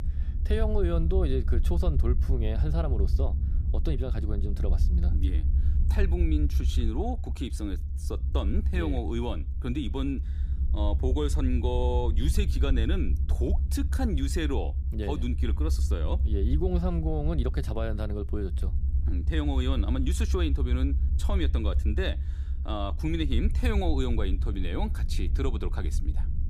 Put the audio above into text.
태영호 의원도 이제 그 초선 돌풍의 한 사람으로서 어떤 입장을 가지고 있는지 좀 들어봤습니다. 예. 탈북민 출신으로 국회 입성했었던 태영호 네. 의원. 그런데 이번, 어, 보궐선거 유세 기간에는 독특한 유세로 예. 더 눈길을 끌었었어요. 예. 2030은 이렇게 잡아야 한다는 걸 보여줬죠. 음, 태영호 의원. 아마 뉴스쇼와 인터뷰는 처음이었던 것 같은데, 어, 국민의힘 태영호 의원과 인터뷰 내용 같이 들어보도록 하겠습니다.